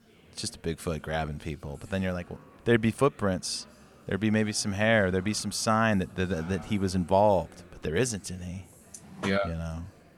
it's just a Bigfoot grabbing people. But then you're like, well, there'd be footprints. There'd be maybe some hair. There'd be some sign that that, that he was involved, but there isn't any. Yeah, you know